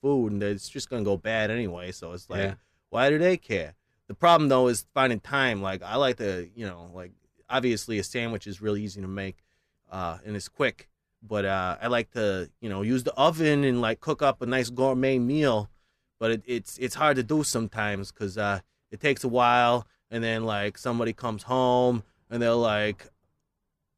and it's just going to go bad anyway so it's like yeah. why do they care? The problem though is finding time like I like to you know like obviously a sandwich is really easy to make uh and it's quick but uh I like to you know use the oven and like cook up a nice gourmet meal but it, it's it's hard to do sometimes cuz uh it takes a while and then like somebody comes home and they're like